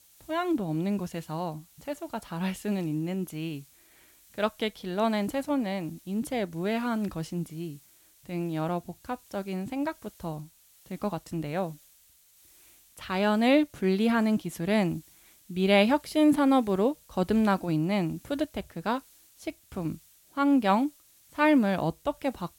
토양도 없는 곳에서 채소가 자랄 수는 있는지, 그렇게 길러낸 채소는 인체에 무해한 것인지 등 여러 복합적인 생각부터 들것 같은데요. 자연을 분리하는 기술은 미래 혁신 산업으로 거듭나고 있는 푸드테크가 식품, 환경, 삶을 어떻게